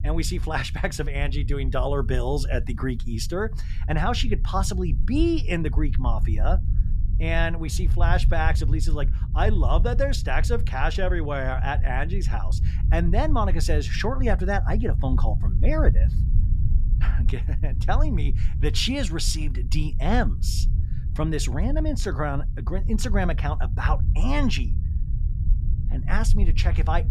and we see flashbacks of angie doing dollar bills at the greek easter and how she could possibly be in the greek mafia and we see flashbacks of lisa's like i love that there's stacks of cash everywhere at angie's house and then monica says shortly after that i get a phone call from meredith telling me that she has received dms from this random Instagram Instagram account about Angie, and asked me to check if I